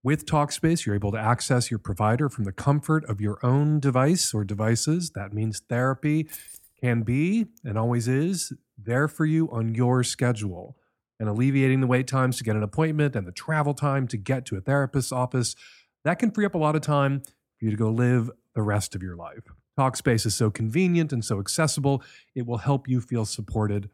With TalkSpace, you're able to access your provider from the comfort of your own device or devices. That means therapy can be and always is there for you on your schedule. And alleviating the wait times to get an appointment and the travel time to get to a therapist's office, that can free up a lot of time for you to go live the rest of your life. TalkSpace is so convenient and so accessible, it will help you feel supported.